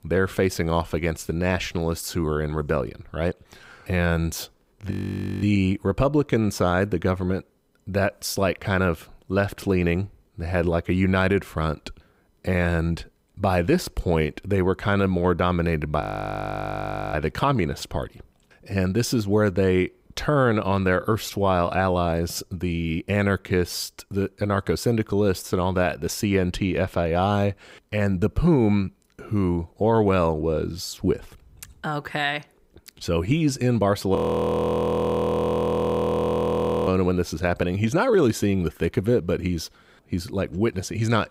they're facing off against the nationalists who are in rebellion, right? And the Republican side, the government, that's like kind of. Left-leaning, they had like a united front, and by this point they were kind of more dominated by the Communist Party, and this is where they turn on their erstwhile allies, the anarchist the anarcho-syndicalists, and all that, the CNT FAI, and the PUM, who Orwell was with. Okay. So he's in Barcelona when this is happening. He's not really seeing the thick of it, but he's he's like witnessing. He's not